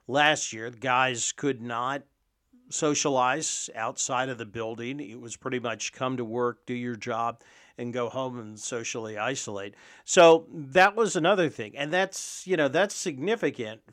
last year. The guys could not. Socialize outside of the building. It was pretty much come to work, do your job, and go home and socially isolate. So that was another thing. And that's, you know, that's significant